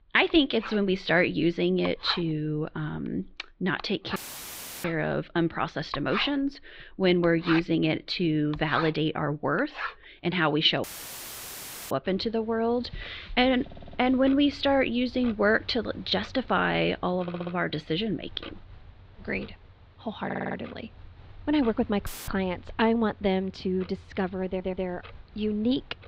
I think it's when we start using it to, um, not take care of unprocessed emotions, when we're using it to validate our worth and how we show up into the world and and when we start using work to justify all of our decision making agreed wholeheartedly when i work with my clients i want them to discover their unique